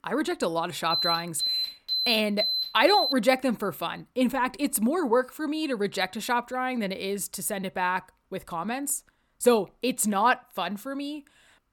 I reject a lot of shop drawings and i don't reject them for fun in fact it's more work for me to reject a shop drawing than it is to send it back with comments so it's not fun for me